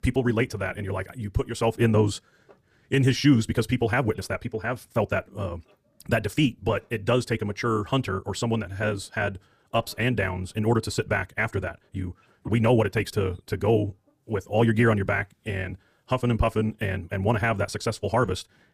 People relate to that, and you're like you put yourself in those, in his shoes because people have witnessed that. People have felt that uh, that defeat, but it does take a mature hunter or someone that has had ups and downs in order to sit back after that. You, we know what it takes to to go with all your gear on your back and huffing and puffing and and want to have that successful harvest.